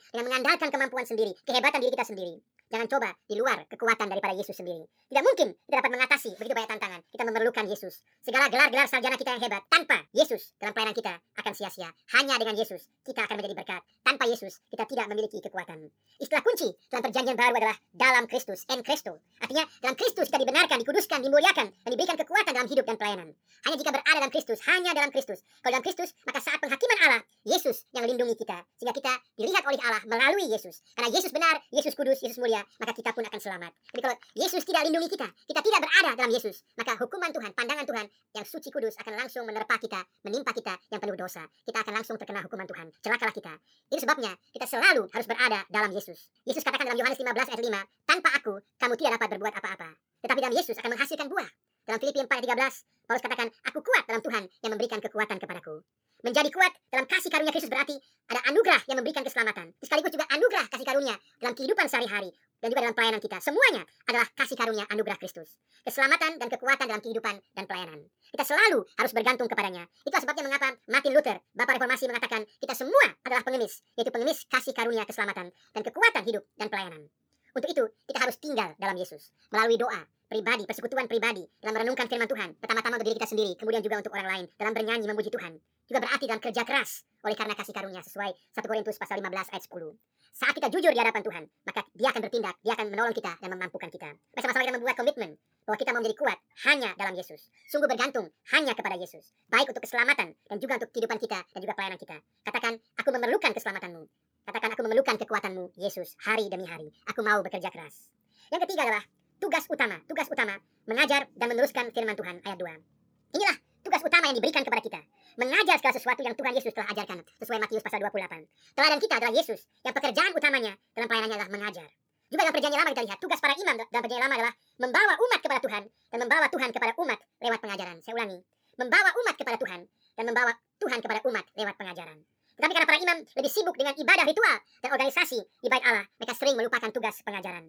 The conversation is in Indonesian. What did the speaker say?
dengan mengandalkan kemampuan sendiri, kehebatan diri kita sendiri. Jangan coba di luar kekuatan daripada Yesus sendiri. Tidak mungkin kita dapat mengatasi begitu banyak tantangan. Kita memerlukan Yesus, segala gelar-gelar sarjana kita yang hebat, tanpa Yesus dalam pelayanan kita akan sia-sia Hanya dengan Yesus Kita akan menjadi berkat Tanpa Yesus kita tidak memiliki kekuatan Istilah kunci Dalam perjanjian baru adalah Dalam Kristus En Christo Artinya dalam Kristus kita dibenarkan Dikuduskan, dimuliakan Dan diberikan kekuatan dalam hidup dan pelayanan Hanya jika berada dalam Kristus Hanya dalam Kristus Kalau dalam Kristus Maka saat penghakiman Allah Yesus yang lindungi kita sehingga kita dilihat oleh Allah melalui Yesus. Karena Yesus benar, Yesus kudus, Yesus mulia, maka kita pun akan selamat. Tapi kalau Yesus tidak lindungi kita, kita tidak berada dalam Yesus, maka hukuman Tuhan, pandangan Tuhan yang suci kudus akan langsung menerpa kita, menimpa kita yang penuh dosa. Kita akan langsung terkena hukuman Tuhan. Celakalah kita! Itu sebabnya kita selalu harus berada dalam Yesus. Yesus katakan dalam Yohanes 15 ayat 5 Tanpa aku, kamu tidak dapat berbuat apa-apa Tetapi dalam Yesus akan menghasilkan buah Dalam Filipi 4 ayat 13 Paulus katakan Aku kuat dalam Tuhan yang memberikan kekuatan kepadaku Menjadi kuat dalam kasih karunia Kristus berarti Ada anugerah yang memberikan keselamatan Sekaligus juga anugerah kasih karunia Dalam kehidupan sehari-hari dan juga dalam pelayanan kita Semuanya adalah kasih karunia anugerah Kristus, keselamatan dan kekuatan dalam kehidupan dan pelayanan kita selalu harus bergantung kepadanya. Itulah sebabnya mengapa Martin Luther, Bapak Reformasi, mengatakan kita semua adalah pengemis, yaitu pengemis kasih karunia, keselamatan, dan kekuatan hidup dan pelayanan. Untuk itu, kita harus tinggal dalam Yesus melalui doa, pribadi, persekutuan pribadi dalam merenungkan firman Tuhan, pertama-tama untuk diri kita sendiri, kemudian juga untuk orang lain, dalam bernyanyi memuji Tuhan, juga berarti dalam kerja keras oleh karena kasih karunia sesuai 1 Korintus pasal 15 ayat 10. Saat kita jujur di hadapan Tuhan, maka Dia akan bertindak, Dia akan menolong kita dan memampukan kita. Baik sama-sama kita membuat komitmen bahwa kita mau menjadi kuat hanya dalam Yesus, sungguh bergantung hanya kepada Yesus Baik untuk keselamatan Dan juga untuk kehidupan kita Dan juga pelayanan kita Katakan, aku memerlukan keselamatanmu Katakan, aku memerlukan kekuatanmu Yesus, hari demi hari Aku mau bekerja keras Yang ketiga adalah Tugas utama Tugas utama Mengajar dan meneruskan firman Tuhan Ayat 2 Inilah tugas utama yang diberikan kepada kita mengajar segala sesuatu yang Tuhan Yesus telah ajarkan sesuai Matius pasal 28. Teladan kita adalah Yesus yang pekerjaan utamanya dalam pelayanannya adalah mengajar. Juga dalam perjanjian lama kita lihat tugas para imam dalam perjanjian lama adalah membawa umat kepada Tuhan dan membawa Tuhan kepada umat lewat pengajaran. Saya ulangi, membawa umat kepada Tuhan dan membawa Tuhan kepada umat lewat pengajaran. Tetapi karena para imam lebih sibuk dengan ibadah ritual dan organisasi, bait Allah mereka sering melupakan tugas pengajaran.